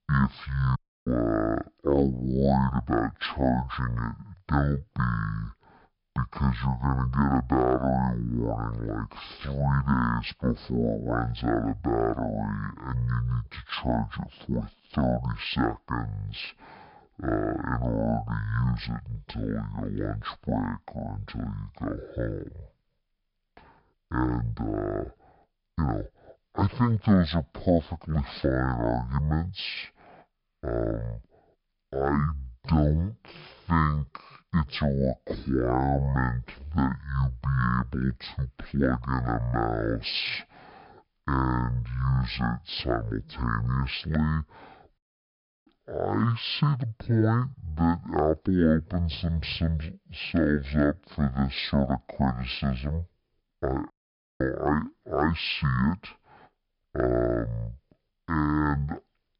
if you are worried about charging it, don't be, because you're going to get a battery warning like three days before it runs out of battery, and you need to charge it for 30 seconds uh, in order to use it until your lunch break or until you go home. And uh, you know, I think those are perfectly fine arguments. Um, I don't think it's a requirement that you be able to plug in a mouse and use it simultaneously. I see the point that Apple opens themselves up for this sort of criticism. I know I I see it, Um, and